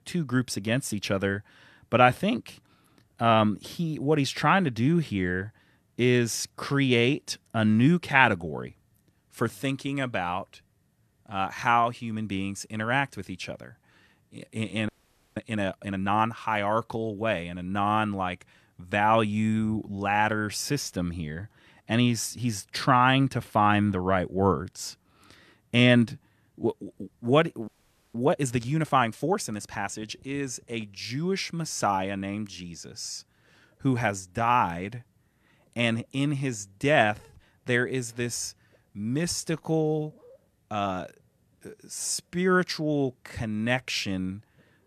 two groups against each other. But I think um, he, what he's trying to do here is create a new category for thinking about uh, how human beings interact with each other in in, in a in a non-hierarchical way in a non like value ladder system here and he's he's trying to find the right words and w- what what is the unifying force in this passage is a jewish messiah named jesus who has died and in his death there is this Mystical, uh, spiritual connection